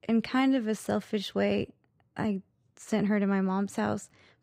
in kind of a selfish way, I sent her to my mom's house.